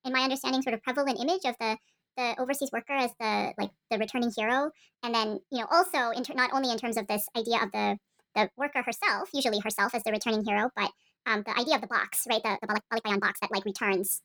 in my understanding sort of prevalent image of the the overseas worker as the like the returning hero and then you know also in ter- not only in terms of this idea of the the worker herself usually herself as the returning hero but um the idea of the box right the the balik balik bayan box that like returns